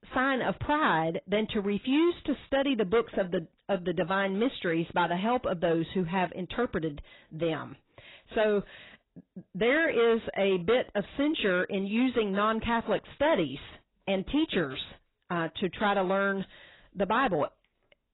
sign of pride than to refuse to study the books of the of the divine mysteries by the help of those who have interpreted them? So, there is a bit of censure in using non-Catholic studies and teachers uh, to try to learn the Bible.